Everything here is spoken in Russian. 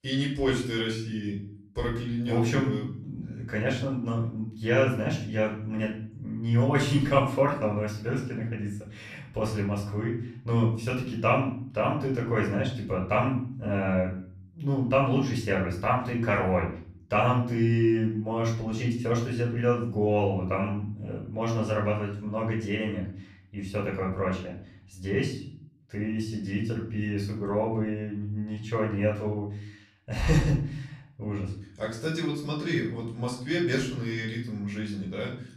И не почты России. проклянет. В общем, ее. конечно, но я, знаешь, я мне не очень комфортно в новосибирске находиться после москвы но все-таки там там ты такой знаешь типа там э, ну там лучший сервис там ты король там ты можешь получить все что тебе придет в голову там э, можно зарабатывать много денег и все такое прочее здесь ты сиди терпи сугробы ничего нету Ужас. А кстати, вот смотри, вот в Москве бешеный ритм жизни, да,